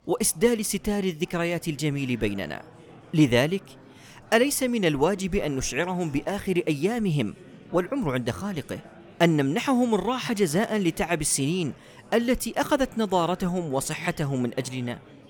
وإسدال ستار الذكريات الجميل بيننا. لذلك، اليس من الواجب ان نشعرهم باخر ايامهم والعمر عند خالقه ان نمنحهم الراحه جزاء لتعب السنين التي اخذت نظارتهم وصحتهم من اجلنا